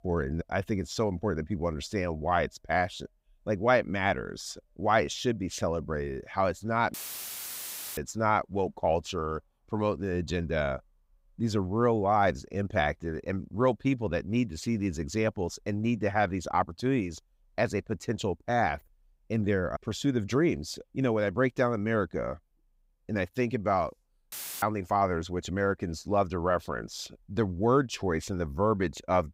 I think it's so important that people understand why it's passion, like why it matters, why it should be celebrated, how it's not it's not woke culture, promote the agenda. These are real lives impacted and real people that need to see these examples and need to have these opportunities as a potential path in their pursuit of dreams. You know, when I break down America and I think about, founding fathers, which Americans love to reference, the word choice and the verbiage of